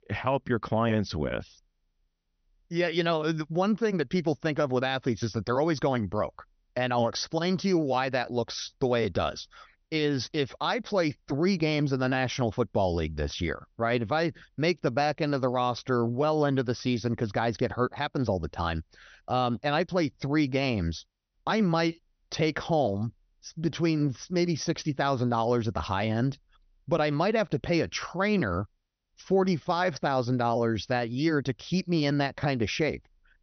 help your clients with? Yeah, you know, one thing that people think of with athletes is that they're always going broke and i'll explain to you why that looks the way it does is if i play three games in the national football league this year right if i make the back end of the roster well into the season because guys get hurt happens all the time um, and i play three games i might take home between maybe $60000 at the high end but i might have to pay a trainer $45000 that year to keep me in that kind of shape